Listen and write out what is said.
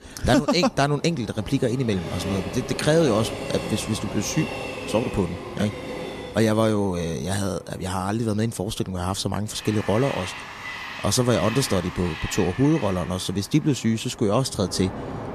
Der, der er nogle enkelte replikker indimellem og sådan noget, men det, det krævede jo også, at hvis, hvis du blev syg, så var du på den. Ikke? Ja. Og jeg var jo, jeg havde, jeg har aldrig været med i en forestilling, hvor jeg har haft så mange forskellige roller også, og så var jeg understudy på, på to hovedroller og så hvis de blev syge, så skulle jeg også træde til.